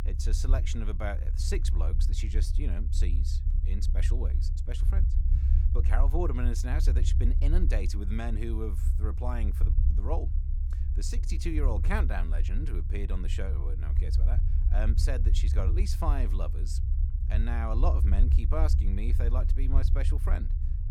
It's a selection of about six blokes that she just you know sees in special ways, special friends. But Carol Vorderman has now said that she's been inundated with men who are applying for the the role. The 62-year-old Countdown legend, who appeared on the show, well, no one cares about that, um, said that she's got at least five lovers, and now a lot of men keep asking me if they'd like to be my special friend.